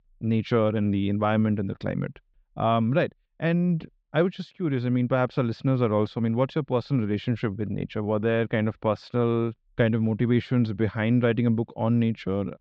nature and the environment and the climate, um, right? And I was just curious. I mean, perhaps our listeners are also. I mean, what's your personal relationship with nature? Were there kind of personal Kind of motivations behind writing a book on nature,